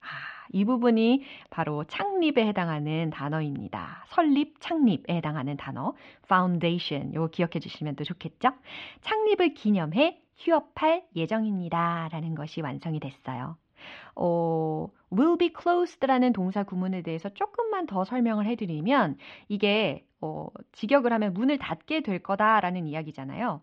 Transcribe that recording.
아, 이 부분이 바로 창립에 해당하는 단어입니다. 설립, 창립에 해당하는 단어. foundation. 요거 기억해 주시면 또 좋겠죠. 창립을 기념해 휴업할 예정입니다. 라는 것이 완성이 됐어요. 어, will be closed 라는 동사 구문에 대해서 조금만 더 설명을 해드리면, 이게, 어, 직역을 하면 문을 닫게 될 거다라는 이야기잖아요.